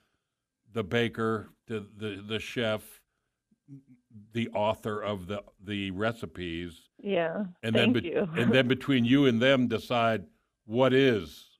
the baker, to the the chef the author of the the recipes yeah and thank then be- you. and then between you and them decide what is